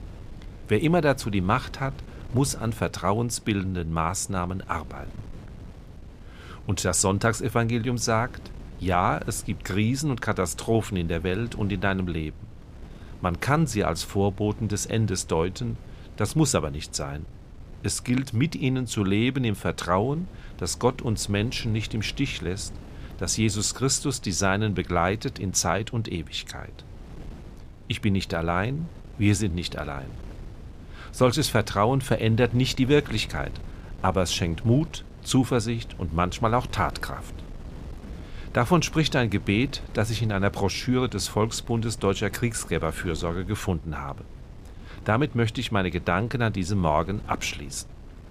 Wer immer dazu die Macht hat, muss an vertrauensbildenden Maßnahmen arbeiten. Und das Sonntagsevangelium sagt, ja, es gibt Krisen und Katastrophen in der Welt und in deinem Leben. Man kann sie als Vorboten des Endes deuten, das muss aber nicht sein. Es gilt, mit ihnen zu leben im Vertrauen, dass Gott uns Menschen nicht im Stich lässt, dass Jesus Christus die Seinen begleitet in Zeit und Ewigkeit. Ich bin nicht allein, wir sind nicht allein. Solches Vertrauen verändert nicht die Wirklichkeit, aber es schenkt Mut, Zuversicht und manchmal auch Tatkraft. Davon spricht ein Gebet, das ich in einer Broschüre des Volksbundes deutscher Kriegsgräberfürsorge gefunden habe. Damit möchte ich meine Gedanken an diesem Morgen abschließen.